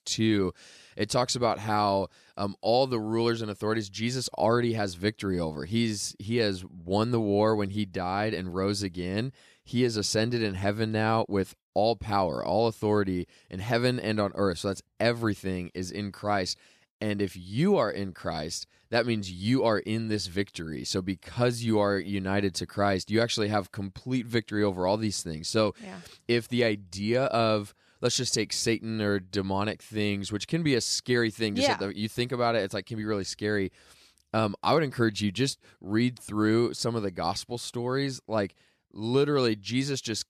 two; it talks about how um, all the rulers and authorities, Jesus already has victory over. He's he has won the war when he died and rose again. He has ascended in heaven now with all power, all authority in heaven and on earth. So that's everything is in Christ. And if you are in Christ, that means you are in this victory. So, because you are united to Christ, you actually have complete victory over all these things. So, yeah. if the idea of let's just take Satan or demonic things, which can be a scary thing, just yeah. that you think about it, it's like can be really scary. Um, I would encourage you just read through some of the gospel stories, like. Literally, Jesus just